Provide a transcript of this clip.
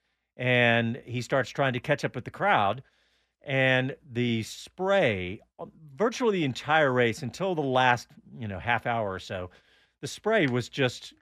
And he starts trying to catch up with the crowd. And the spray, virtually the entire race until the last you know half hour or so, the spray was just